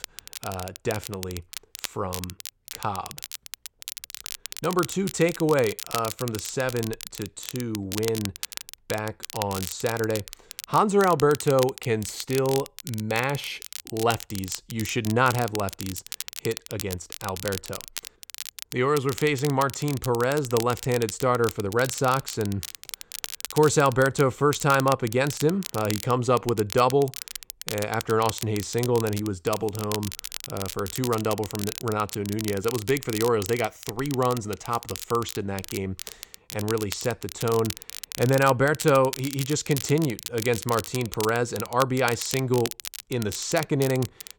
uh, definitely from Cobb. Number two takeaway uh, from the seven to two win. Back on Saturday. Hanser Alberto can still mash lefties. You should not have lefties hit against Alberto. The Orioles were facing Martin Perez, the left handed starter for the Red Sox. And of course, Alberto, first time up against him, uh, he comes up with a double after an Austin Hayes single, and then he was doubled home uh, for a two run double from Renato Nunez. That was big for the Orioles. They got three runs in the top of the first in that game and really set the tone and then alberto he, he just continued against martin perez an rbi single in the second inning